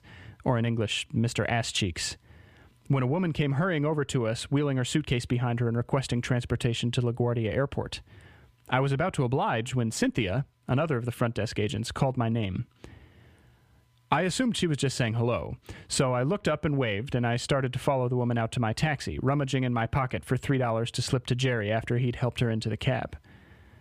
or in English, Mister Asscheeks. When a woman came hurrying over to us, wheeling her suitcase behind her and requesting transportation to LaGuardia Airport, I was about to oblige when Cynthia, another of the front desk agents, called my name. I assumed she was just saying hello, so I looked up and waved, and I started to follow the woman out to my taxi, rummaging in my pocket for $3 to slip to Jerry after he'd helped her into the cab.